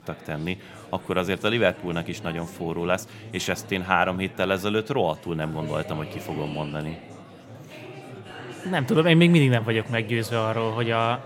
tenni, akkor azért a Liverpoolnak is nagyon forró lesz, és ezt én három héttel ezelőtt rohadtul nem gondoltam, hogy ki fogom mondani. Nem tudom, én még mindig nem vagyok meggyőzve arról, hogy a,